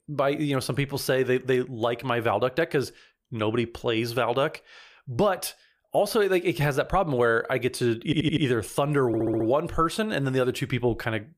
by you know some people say they they like my Valduk deck cuz nobody plays Valduk but also, like it has that problem where I get to either thunder one person, and then the other two people kind of